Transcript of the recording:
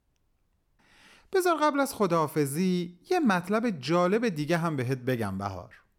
بذار قبل از خداحافظی یه مطلب جالب دیگه هم بهت بگم بهار